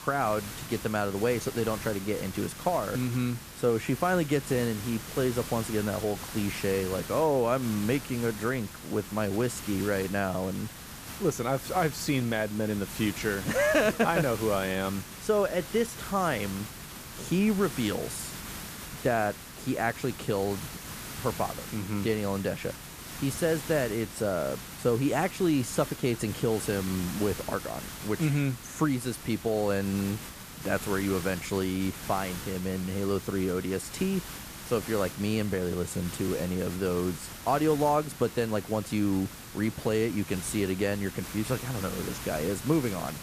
crowd to get them out of the way, so they don't try to get into his car. Mm-hmm. So she finally gets in, and he plays up once again that whole cliche, like, "Oh, I'm making a drink with my whiskey right now," and. Listen, I've I've seen Mad Men in the future. I know who I am. So at this time, he reveals that he actually killed her father, mm-hmm. Daniel and Desha. He says that it's a uh, so he actually suffocates and kills him with argon, which mm-hmm. freezes people and that's where you eventually find him in Halo 3 ODST. So, if you're like me and barely listen to any of those audio logs, but then like once you replay it, you can see it again, you're confused you're like I don't know who this guy is moving on,